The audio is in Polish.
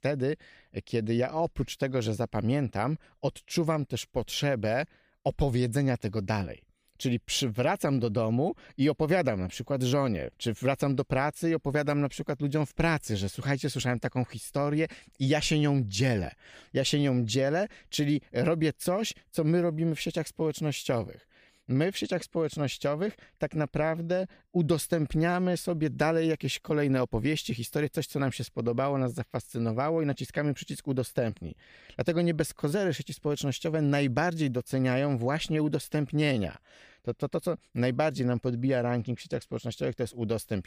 kiedy ja oprócz tego, że zapamiętam, odczuwam też potrzebę opowiedzenia tego dalej. Czyli przywracam do domu i opowiadam na przykład żonie, czy wracam do pracy i opowiadam na przykład ludziom w pracy, że słuchajcie, słyszałem taką historię i ja się nią dzielę. Ja się nią dzielę, czyli robię coś, co my robimy w sieciach społecznościowych. My w sieciach społecznościowych tak naprawdę udostępniamy sobie dalej jakieś kolejne opowieści, historie, coś, co nam się spodobało, nas zafascynowało i naciskamy przycisk udostępnij. Dlatego nie bez kozery sieci społecznościowe najbardziej doceniają właśnie udostępnienia. To, to, to, co najbardziej nam podbija ranking w sieciach społecznościowych, to jest